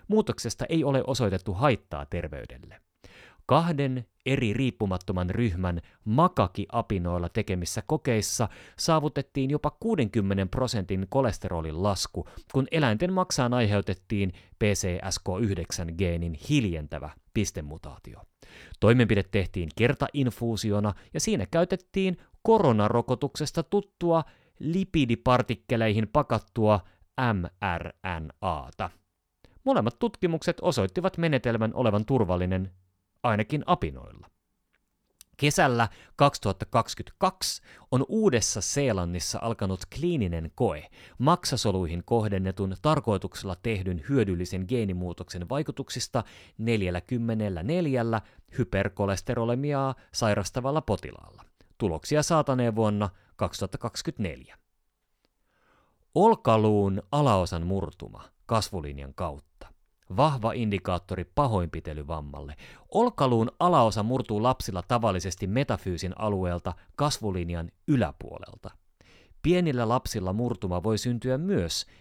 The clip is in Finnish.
Muutoksesta ei ole osoitettu haittaa terveydelle kahden eri riippumattoman ryhmän makakiapinoilla tekemissä kokeissa saavutettiin jopa 60 prosentin kolesterolin lasku, kun eläinten maksaan aiheutettiin PCSK9-geenin hiljentävä pistemutaatio. Toimenpide tehtiin kertainfuusiona ja siinä käytettiin koronarokotuksesta tuttua lipidipartikkeleihin pakattua mRNAta. Molemmat tutkimukset osoittivat menetelmän olevan turvallinen ainakin apinoilla. Kesällä 2022 on Uudessa-Seelannissa alkanut kliininen koe maksasoluihin kohdennetun tarkoituksella tehdyn hyödyllisen geenimuutoksen vaikutuksista 44 hyperkolesterolemiaa sairastavalla potilaalla. Tuloksia saatanee vuonna 2024. Olkaluun alaosan murtuma kasvulinjan kautta. Vahva indikaattori pahoinpitelyvammalle. Olkaluun alaosa murtuu lapsilla tavallisesti metafyysin alueelta kasvulinjan yläpuolelta. Pienillä lapsilla murtuma voi syntyä myös